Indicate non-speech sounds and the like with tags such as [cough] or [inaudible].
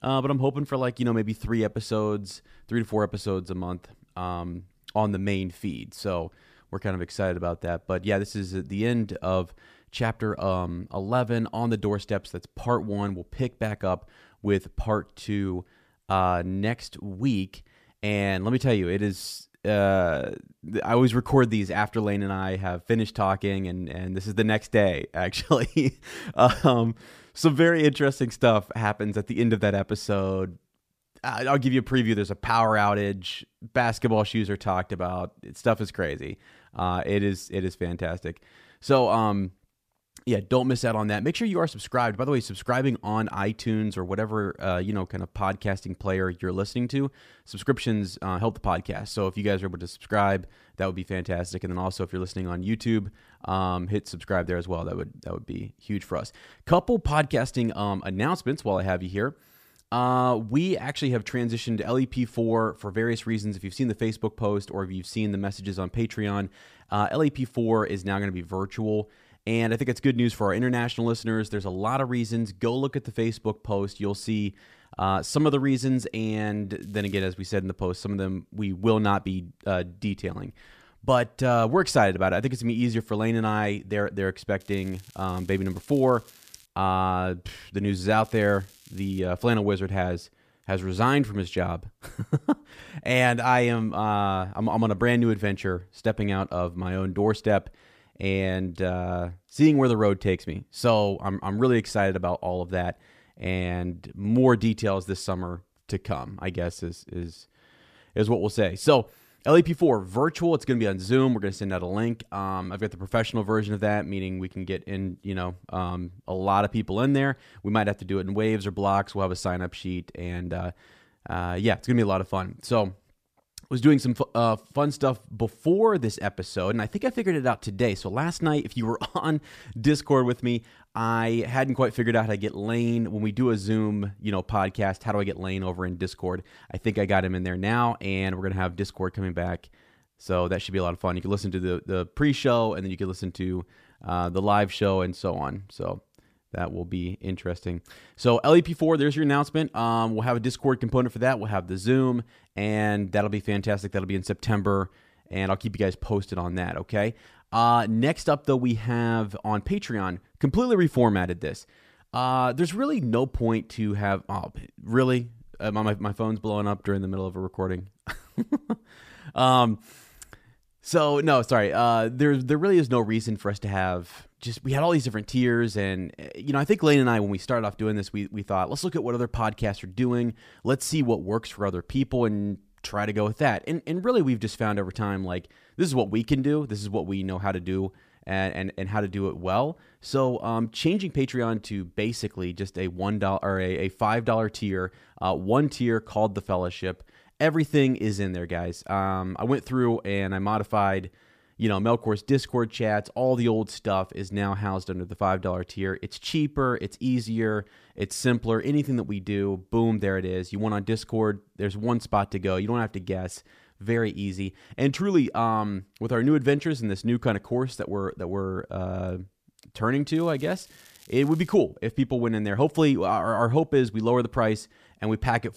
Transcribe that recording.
uh, but I'm hoping for like you know, maybe three episodes, three to four episodes a month um, on the main feed. So we're kind of excited about that. But yeah, this is at the end of chapter um, eleven on the doorsteps. That's part one. We'll pick back up with part two uh next week and let me tell you it is uh i always record these after lane and i have finished talking and and this is the next day actually [laughs] um some very interesting stuff happens at the end of that episode I, i'll give you a preview there's a power outage basketball shoes are talked about it stuff is crazy uh it is it is fantastic so um yeah, don't miss out on that. Make sure you are subscribed. By the way, subscribing on iTunes or whatever uh, you know kind of podcasting player you're listening to, subscriptions uh, help the podcast. So if you guys are able to subscribe, that would be fantastic. And then also if you're listening on YouTube, um, hit subscribe there as well. That would that would be huge for us. Couple podcasting um, announcements while I have you here. Uh, we actually have transitioned LEP four for various reasons. If you've seen the Facebook post or if you've seen the messages on Patreon, uh, LEP four is now going to be virtual. And I think it's good news for our international listeners. There's a lot of reasons. Go look at the Facebook post. You'll see uh, some of the reasons. And then again, as we said in the post, some of them we will not be uh, detailing. But uh, we're excited about it. I think it's gonna be easier for Lane and I. They're, they're expecting um, baby number four. Uh, pff, the news is out there. The uh, Flannel Wizard has has resigned from his job. [laughs] and I am uh, I'm, I'm on a brand new adventure, stepping out of my own doorstep. And uh seeing where the road takes me. so I'm I'm really excited about all of that and more details this summer to come, I guess is is is what we'll say. So LAP4 virtual it's gonna be on Zoom. we're gonna send out a link. Um, I've got the professional version of that meaning we can get in you know um, a lot of people in there. We might have to do it in waves or blocks we'll have a sign up sheet and uh, uh, yeah, it's gonna be a lot of fun so, was doing some uh, fun stuff before this episode, and I think I figured it out today. So last night, if you were on Discord with me, I hadn't quite figured out how to get Lane when we do a Zoom, you know, podcast. How do I get Lane over in Discord? I think I got him in there now, and we're gonna have Discord coming back. So that should be a lot of fun. You can listen to the the pre-show, and then you can listen to uh, the live show, and so on. So. That will be interesting. So, lep 4 there's your announcement. Um, we'll have a Discord component for that. We'll have the Zoom, and that'll be fantastic. That'll be in September, and I'll keep you guys posted on that, okay? Uh, next up, though, we have on Patreon completely reformatted this. Uh, there's really no point to have. Oh, really? My, my, my phone's blowing up during the middle of a recording. [laughs] um, so no sorry uh, there, there really is no reason for us to have just we had all these different tiers and you know i think lane and i when we started off doing this we, we thought let's look at what other podcasts are doing let's see what works for other people and try to go with that and, and really we've just found over time like this is what we can do this is what we know how to do and and, and how to do it well so um, changing patreon to basically just a one dollar or a, a five dollar tier uh, one tier called the fellowship Everything is in there, guys. Um, I went through and I modified, you know, MelCourse Discord chats. All the old stuff is now housed under the five dollar tier. It's cheaper, it's easier, it's simpler. Anything that we do, boom, there it is. You want on Discord? There's one spot to go. You don't have to guess. Very easy. And truly, um, with our new adventures and this new kind of course that we that we're uh, turning to, I guess it would be cool if people went in there. Hopefully, our, our hope is we lower the price and we pack it